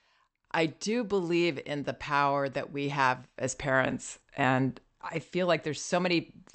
I do believe in the power that we have as parents. And I feel like there's so many